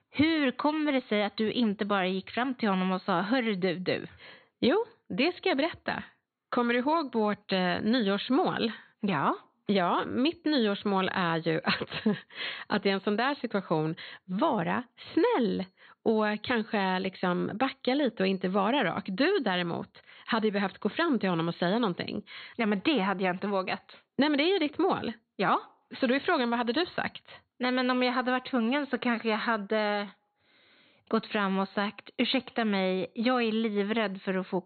Hur kommer det sig att du inte bara gick fram till honom och sa, hörru du, du? Jo, det ska jag berätta. Kommer du ihåg vårt eh, nyårsmål? Ja. Ja, mitt nyårsmål är ju att, att i en sån där situation vara snäll och kanske liksom backa lite och inte vara rak. Du däremot hade ju behövt gå fram till honom och säga någonting. Ja, men det hade jag inte vågat. Nej, men det är ju ditt mål. Ja. Så då är frågan, vad hade du sagt? Nej, men om jag hade varit tvungen så kanske jag hade gått fram och sagt, ursäkta mig, jag är livrädd för att få